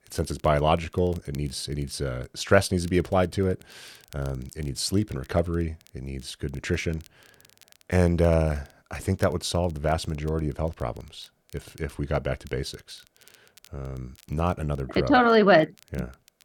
uh, since it's biological, it needs it needs uh, stress needs to be applied to it. Um, it needs sleep and recovery. It needs good nutrition. And uh, I think that would solve the vast majority of health problems if if we got back to basics. Um, not another drug. It totally would. Yeah.